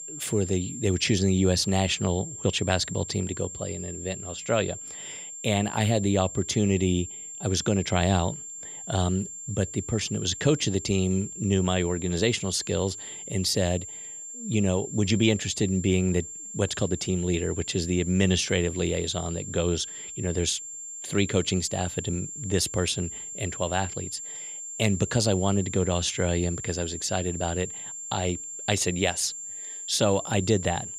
uh, for the, they were choosing the U.S. national wheelchair basketball team to go play in an event in Australia. And I had the opportunity, I was going to try out, um, but the person that was a coach of the team knew my organizational skills and said, you know, would you be interested in being the, what's called the team leader, which is the administrative liaison that goes, you know, there's, three coaching staff and this person and 12 athletes and because i wanted to go to australia and because i was excited about it i, I said yes so i did that